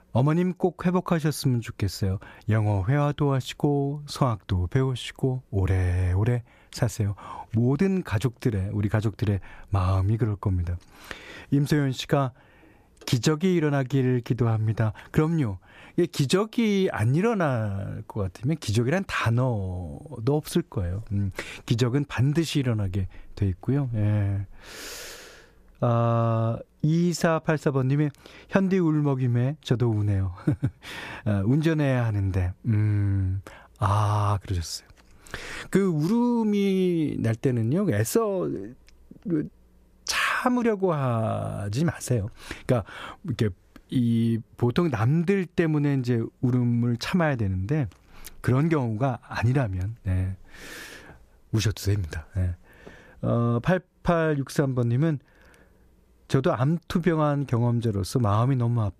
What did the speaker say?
어머님 꼭 회복하셨으면 좋겠어요. 영어 회화도 하시고 성악도 배우시고 오래오래 사세요. 모든 가족들의 우리 가족들의 마음이 그럴 겁니다. 임소연 씨가 기적이 일어나길 기도합니다. 그럼요. 기적이 안 일어날 것 같으면 기적이란 단어도 없을 거예요. 기적은 반드시 일어나게 돼 있고요. 네. 아, 2484번 님이 현디 울먹임에 저도 우네요. 운전해야 하는데. 음. 아 그러셨어요. 그 울음이 날 때는요. 애써 참으려고 하지 마세요. 그러니까 이게 보통 남들 때문에 이제 울음을 참아야 되는데 그런 경우가 아니라면 네. 우셔도 됩니다. 네. 어, 8863번님은 저도 암투병한 경험자로서 마음이 너무